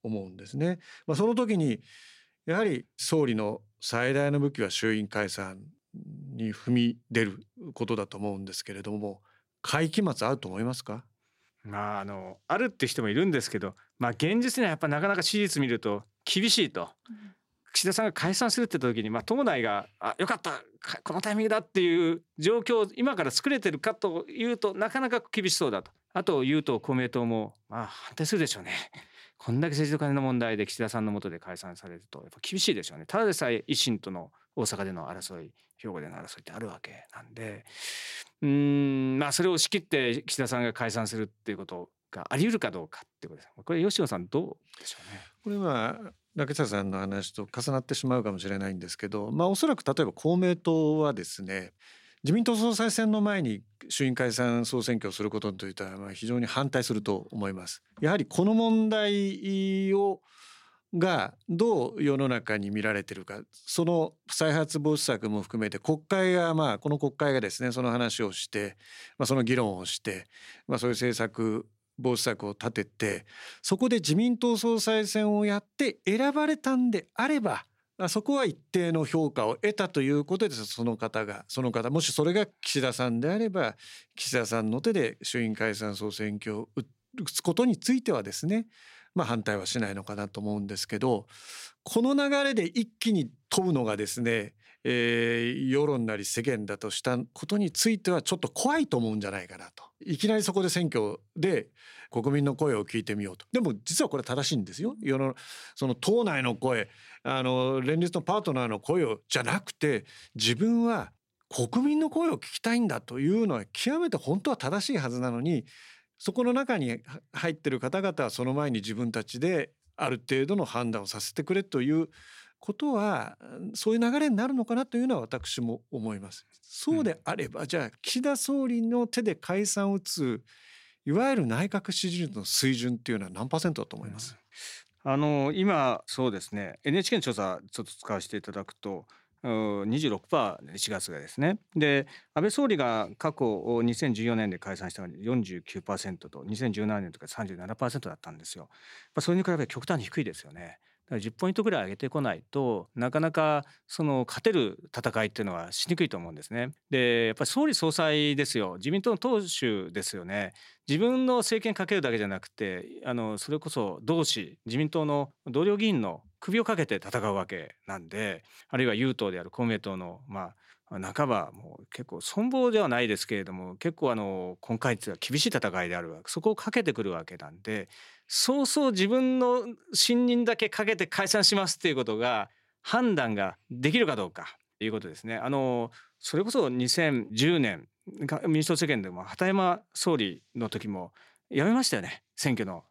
思うんですね、まあ、その時にやはり総理の最大の武器は衆院解散に踏み出ることだと思うんですけれども会期末あると思いますかまあ、あ,のあるって人もいるんですけど、まあ、現実にはやっぱりなかなか史実見ると厳しいと、うん、岸田さんが解散するってた時に党、まあ、内があよかったこのタイミングだっていう状況今から作れてるかというとなかなか厳しそうだとあと言うと公明党もまあ反対するでしょうね こんだけ政治の金の問題で岸田さんのもとで解散されるとやっぱ厳しいでしょうねただでさえ一心との大阪での争い兵庫での争いってあるわけなんでうんまあそれを仕切って岸田さんが解散するっていうことがあり得るかどうかってことですこれ吉野さんどううでしょうねこれは滝下さ,さんの話と重なってしまうかもしれないんですけど、まあ、おそらく例えば公明党はですね自民党総裁選の前に衆院解散総選挙をすることについては、まあ、非常に反対すると思います。やはりこの問題をがどう世の中に見られてるかその再発防止策も含めて国会がまあこの国会がですねその話をして、まあ、その議論をして、まあ、そういう政策防止策を立ててそこで自民党総裁選をやって選ばれたんであれば、まあ、そこは一定の評価を得たということでその方がその方もしそれが岸田さんであれば岸田さんの手で衆院解散総選挙を打つことについてはですねまあ、反対はしないのかなと思うんですけどこの流れで一気に飛ぶのがですね、えー、世論なり世間だとしたことについてはちょっと怖いと思うんじゃないかなといきなりそこで選挙で国民の声を聞いてみようとでも実はこれは正しいんですよ世のその党内の声あの連立のパートナーの声をじゃなくて自分は国民の声を聞きたいんだというのは極めて本当は正しいはずなのにそこの中に入ってる方々はその前に自分たちである程度の判断をさせてくれということはそういう流れになるのかなというのは私も思います。そうであれば、うん、じゃあ岸田総理の手で解散を打ついわゆる内閣支持率の水準というのは何パーセントだと思います、うん、あの今そうですね NHK の調査ちょっと使わせていただくと。うん二十六パー四月がで,ですねで安倍総理が過去二千十四年で解散したのに四十九パーセントと二千十七年とか三十七パーセントだったんですよ。まそれに比べて極端に低いですよね。十ポイントぐらい上げてこないとなかなかその勝てる戦いっていうのはしにくいと思うんですね。でやっぱり総理総裁ですよ自民党の党首ですよね自分の政権かけるだけじゃなくてあのそれこそ同志自民党の同僚議員の首をかけて戦うわけなんで、あるいは与党である公明党の、まあ、半ば、も結構存亡ではないですけれども、結構あの今回のは厳しい戦いであるわけ、そこをかけてくるわけなんで、そうそう自分の信任だけかけて解散しますということが、判断ができるかどうかということですねあの。それこそ2010年、民主党政権でも、畑山総理の時もやめましたよね、選挙の